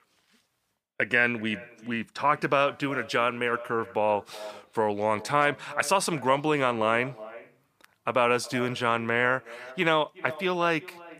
Again, we we've talked about doing a John Mayer curveball. For a long time, I saw some grumbling online about us doing John Mayer. You know, I feel like,